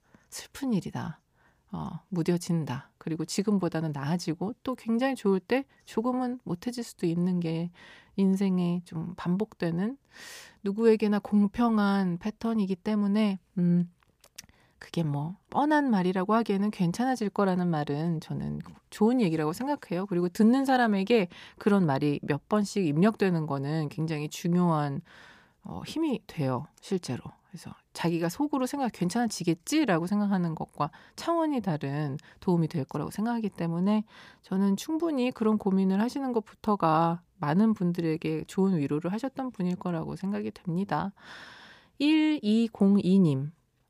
슬픈 일이다. 어, 무뎌진다. 그리고 지금보다는 나아지고 또 굉장히 좋을 때 조금은 못해질 수도 있는 게 인생에 좀 반복되는 누구에게나 공평한 패턴이기 때문에, 음, 그게 뭐, 뻔한 말이라고 하기에는 괜찮아질 거라는 말은 저는 좋은 얘기라고 생각해요. 그리고 듣는 사람에게 그런 말이 몇 번씩 입력되는 거는 굉장히 중요한 어, 힘이 돼요, 실제로. 그래서 자기가 속으로 생각 괜찮아지겠지라고 생각하는 것과 차원이 다른 도움이 될 거라고 생각하기 때문에 저는 충분히 그런 고민을 하시는 것부터가 많은 분들에게 좋은 위로를 하셨던 분일 거라고 생각이 됩니다. 1202님,